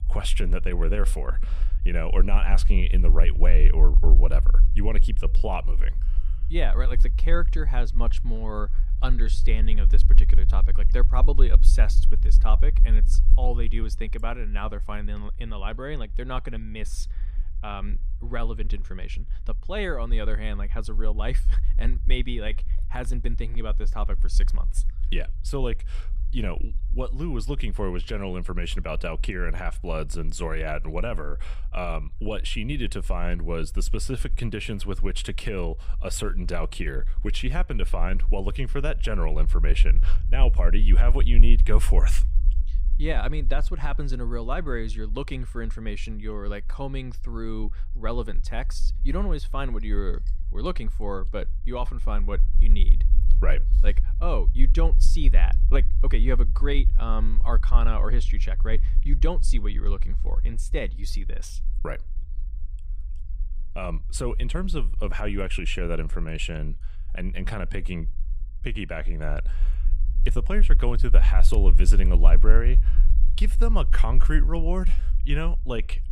question that they were there for, you know, or not asking it in the right way, or or whatever. You want to keep the plot moving. Yeah, right. Like the character has much more understanding of this particular topic. Like they're probably obsessed with this topic, and it's all they do is think about it. And now they're finding the, in the library, and like they're not going to miss. Um, relevant information. The player on the other hand like has a real life and maybe like hasn't been thinking about this topic for 6 months. Yeah. So like, you know, what Lou was looking for was general information about Daokir and half-bloods and Zoriat and whatever. Um, what she needed to find was the specific conditions with which to kill a certain Dalkier, which she happened to find while looking for that general information. Now party, you have what you need. Go forth. Yeah, I mean that's what happens in a real library is you're looking for information. You're like combing through relevant texts. You don't always find what you're we're looking for, but you often find what you need. Right. Like, oh, you don't see that. Like, okay, you have a great um arcana or history check, right? You don't see what you were looking for. Instead, you see this. Right. Um so in terms of, of how you actually share that information and, and kind of picking piggybacking that if the players are going through the hassle of visiting a library give them a concrete reward you know like